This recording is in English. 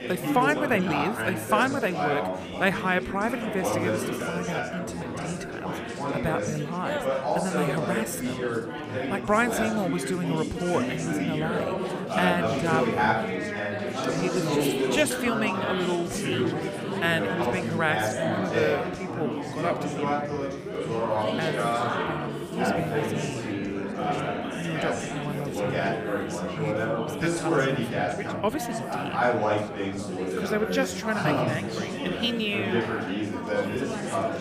They find where they live. They find where they work. They hire private investigators to find out intimate details about their lives, and then they harass them. Like Brian Seymour was doing a report, and he was in LA, and um, he was just just filming a little thing, and he was being harassed. And one of the people got up to him and um, whispered in his ear, "You know, you are adopted. No one loves you, and you you spent time in an orphanage, which obviously he did." because they were just trying to make him angry and he knew